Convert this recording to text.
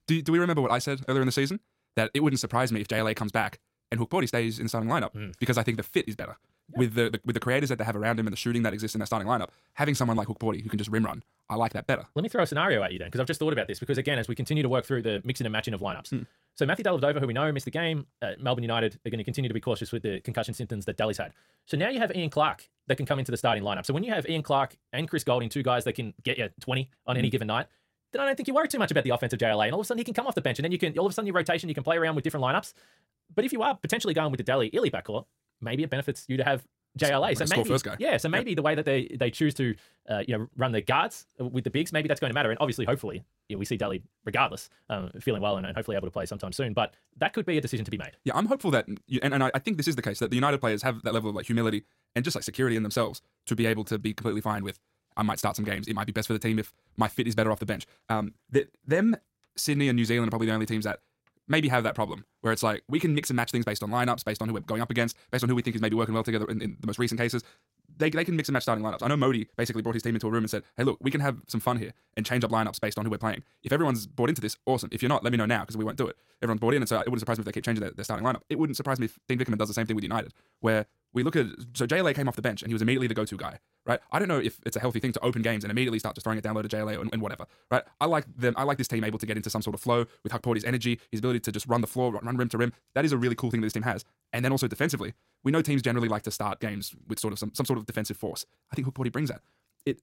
Do, do we remember what I said earlier in the season? That it wouldn't surprise me if JLA comes back and Hook Porty stays in the starting lineup mm. because I think the fit is better. Yeah. With, the, the, with the creators that they have around him and the shooting that exists in that starting lineup, having someone like Hook Porty who can just rim-run... I like that better. Let me throw a scenario at you then, because I've just thought about this. Because again, as we continue to work through the mixing and matching of lineups. Mm. So, Matthew Dallavedova, who we know missed the game, at Melbourne United are going to continue to be cautious with the concussion symptoms that Daly's had. So, now you have Ian Clark that can come into the starting lineup. So, when you have Ian Clark and Chris Golding, two guys that can get you 20 on mm. any given night. Then I don't think you worry too much about the offensive JLA, and all of a sudden he can come off the bench, and then you can all of a sudden your rotation, you can play around with different lineups. But if you are potentially going with the Daly Ily backcourt, maybe it benefits you to have JLA. Like so, a maybe, score first guy. Yeah, so maybe yeah. So maybe the way that they, they choose to uh, you know, run their guards with the bigs, maybe that's going to matter. And obviously, hopefully, you know, we see Delhi regardless um, feeling well and, and hopefully able to play sometime soon. But that could be a decision to be made. Yeah, I'm hopeful that, you, and, and I, I think this is the case that the United players have that level of like humility and just like security in themselves to be able to be completely fine with. I might start some games, it might be best for the team if my fit is better off the bench. Um, the, them, Sydney, and New Zealand are probably the only teams that maybe have that problem. Where it's like we can mix and match things based on lineups, based on who we're going up against, based on who we think is maybe working well together in, in the most recent cases. They, they can mix and match starting lineups. I know Modi basically brought his team into a room and said, hey, look, we can have some fun here and change up lineups based on who we're playing. If everyone's bought into this, awesome. If you're not, let me know now because we won't do it. Everyone's bought in, and so it wouldn't surprise me if they keep changing their, their starting lineup. It wouldn't surprise me if Dean Vickerman does the same thing with United, where we look at so JLA came off the bench and he was immediately the go-to guy right I don't know if it's a healthy thing to open games and immediately start just throwing it down low to jLA or and, and whatever right I like them I like this team able to get into some sort of flow with Huck Porty's energy his ability to just run the floor run rim to rim that is a really cool thing that this team has and then also defensively we know teams generally like to start games with sort of some some sort of defensive force I think Hook Porty brings that it